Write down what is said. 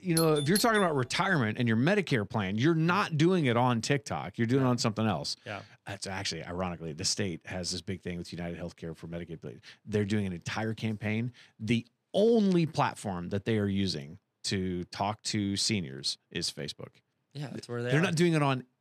you know, if you're talking about retirement and your Medicare plan, you're not doing it on TikTok. You're doing right. it on something else. Yeah. That's actually, ironically, the state has this big thing with United Healthcare for Medicaid. But they're doing an entire campaign. The only platform that they are using to talk to seniors is Facebook. Yeah, that's where they they're They're not doing it on